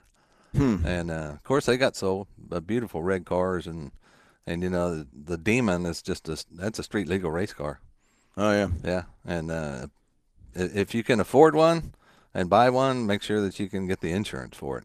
Hmm. And uh, of course, they got sold. uh beautiful red cars, and and you know the, the Demon is just a that's a street legal race car. Oh yeah, yeah. And uh, if you can afford one and buy one, make sure that you can get the insurance for